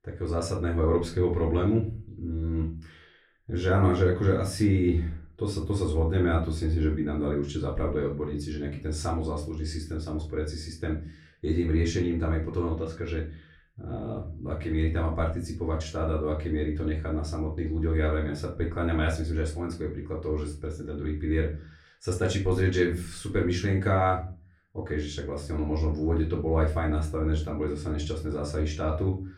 takého zásadného európskeho problému. Že áno, že akože asi to sa, to sa zhodneme a to si myslím, že by nám dali určite zapravdu aj odborníci, že nejaký ten samozáslužný systém, samosporiací systém jedným riešením. Tam je potom otázka, že a do akej miery tam má participovať štát a do akej miery to nechať na samotných ľuďoch. Ja viem, ja sa prikláňam a ja si myslím, že aj Slovensko je príklad toho, že presne ten druhý pilier sa stačí pozrieť, že v super myšlienka, OK, že však vlastne ono možno v úvode to bolo aj fajn nastavené, že tam boli zase nešťastné zásahy štátu,